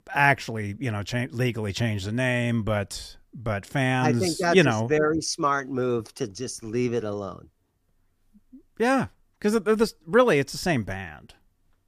actually you know change legally change the name but but fans I think that's you know a very smart move to just leave it alone yeah, because it, really, it's the same band.